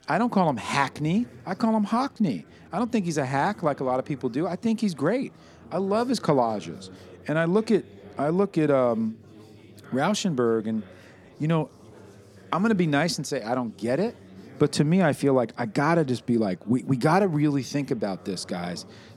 I don't call him hackney. I call him Hockney. I don't think he's a hack like a lot of people do. I think he's great. I love his collages, and I look at I look at um, Rauschenberg, and you know, I'm gonna be nice and say I don't get it. But to me, I feel like I gotta just be like, we we gotta really think about this, guys.